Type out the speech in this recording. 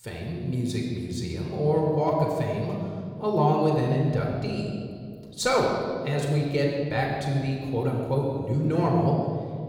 Fame, Music Museum, or Walk of Fame, along with an inductee. So, as we get back to the quote unquote new normal,